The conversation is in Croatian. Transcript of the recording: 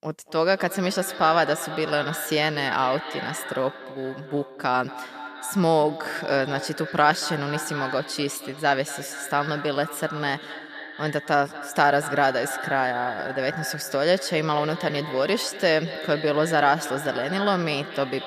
od toga kad sam išla spava da su bile ono sjene, auti na stropu, buka, smog, znači tu prašinu nisi mogao čistiti, zavijese su stalno bile crne onda ta stara zgrada iz kraja 19. stoljeća je imala unutarnje dvorište koje je bilo zaraslo zelenilom i to bi